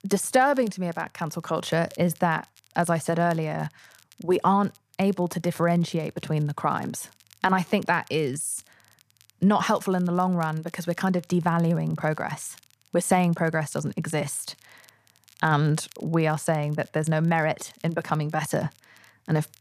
disturbing to me about cancel culture is that, as I said earlier, we aren't able to differentiate between the crimes. And I think that is not helpful in the long run because we're kind of devaluing progress. We're saying progress doesn't exist. And we are saying that there's no merit in becoming better. And if